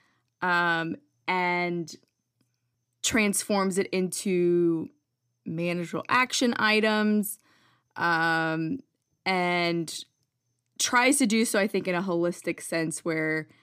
um, and transforms it into manageable action items um and tries to do so i think in a holistic sense where